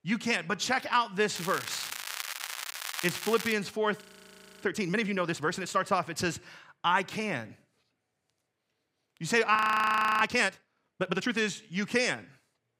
you can't but check out this verse it's philippians 4.13 many of you know this verse and it starts off it says i can you say i can't but, but the truth is you can